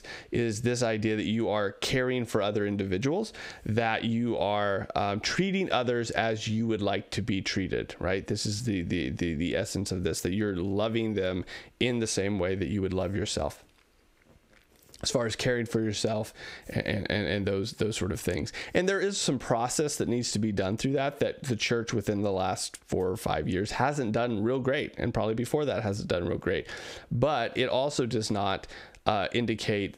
is this idea that you are caring for other individuals, that you are um, treating others as you would like to be treated, right? This is the, the, the, the essence of this, that you're loving them in the same way that you would love yourself. As far as caring for yourself and, and, and those, those sort of things. And there is some process that needs to be done through that, that the church within the last four or five years hasn't done real great, and probably before that hasn't done real great. But it also does not uh, indicate